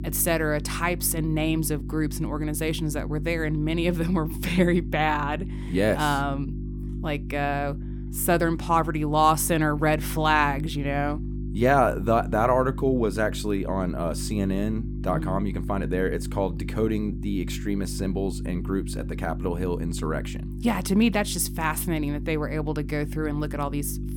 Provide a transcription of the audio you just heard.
etc. Types and names of groups and organizations that were there, and many of them were very bad. Yes, um, like uh, Southern Poverty Law Center, red flags, you know. Yeah, that that article was actually on uh, CNN.com. Mm-hmm. You can find it there. It's called "Decoding the Extremist Symbols and Groups at the Capitol Hill Insurrection." Yeah, to me, that's just fascinating that they were able to go through and look at all these